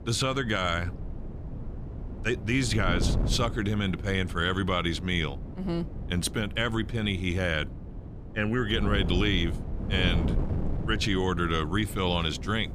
This other guy, they, these guys suckered him into paying for everybody's meal mm-hmm. and spent every penny he had. And we were getting ready to leave. And Richie ordered a refill on his drink,